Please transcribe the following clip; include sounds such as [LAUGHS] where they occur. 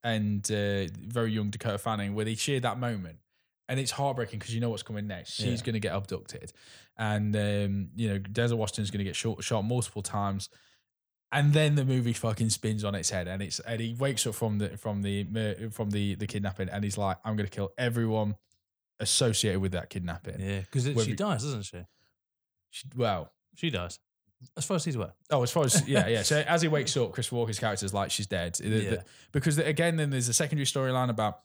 and uh very young dakota fanning where they cheered that moment and it's heartbreaking because you know what's coming next. She's yeah. going to get abducted, and um, you know Dessa Washington going to get shot, shot multiple times. And then the movie fucking spins on its head, and it's and he wakes up from the from the from the from the, the kidnapping, and he's like, "I'm going to kill everyone associated with that kidnapping." Yeah, because she dies, doesn't she? she well, she does. As far as he's aware. Oh, as far as [LAUGHS] yeah, yeah. So as he wakes up, Chris Walker's character is like, "She's dead," yeah. because again, then there's a secondary storyline about.